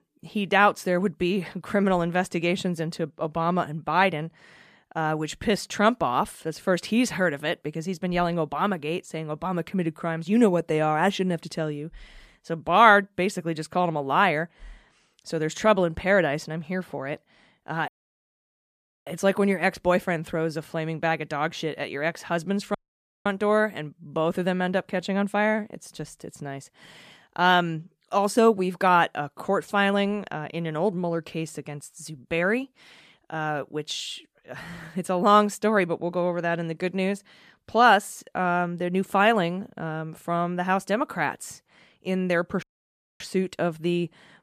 he doubts there would be criminal investigations into obama and biden, uh, which pissed trump off. that's first he's heard of it because he's been yelling obamagate, saying obama committed crimes. you know what they are. i shouldn't have to tell you. So bard basically just called him a liar, so there's trouble in paradise and I'm here for it. Uh, it's like when your ex-boyfriend throws a flaming bag of dog shit at your ex-husband's front door and both of them end up catching on fire it's just it's nice um, also we've got a court filing uh, in an old Mueller case against Zuberry, uh, which it's a long story, but we'll go over that in the good news plus um, their new filing um, from the House Democrats in their pursuit of the